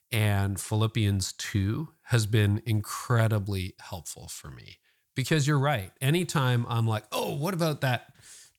And Philippians 2 has been incredibly helpful for me because you're right. Anytime I'm like, oh, what about that